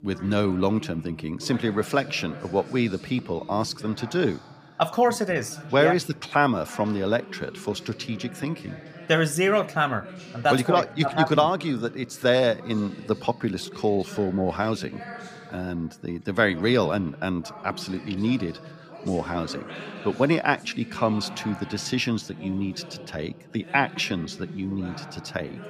with no long-term thinking simply a reflection of what we the people ask them to do of course it is where yeah. is the clamour from the electorate for strategic thinking there is zero clamour and that's well, you, could, you, can, you could argue that it's there in the populist call for more housing and the, the very real and and absolutely needed more housing but when it actually comes to the decisions that you need to take the actions that you need to take